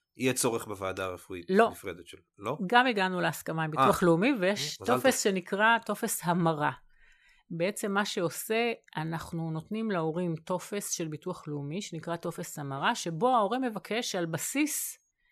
יהיה צורך בוועדה הרפואית לא. נפרדת שלנו, לא? גם הגענו להסכמה עם ביטוח 아, לאומי, ויש טופס שנקרא טופס המרה. בעצם מה שעושה, אנחנו נותנים להורים טופס של ביטוח לאומי, שנקרא טופס המרה, שבו ההורה מבקש על בסיס,